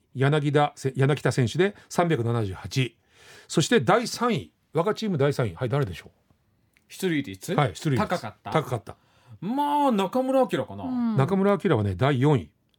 柳田,柳田選手で378位そして第3位若チーム第3位はい誰でしょう出塁率,、はい、出塁率高かった高かったまあ中村晃かな、うん、中村晃はね第